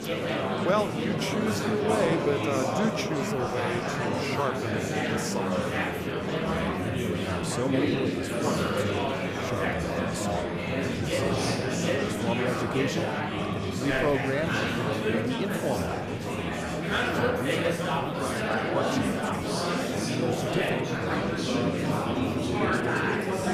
Well, you choose your way, but uh, do choose a way to sharpen the saw. Yeah, there really are so many ways for you to sharpen the saw. Look into some of them. There's formal education, like a degree program, or maybe informal educational opportunities, like conferences and workshops, or maybe a certificate program through our Gordon Conwell Institute.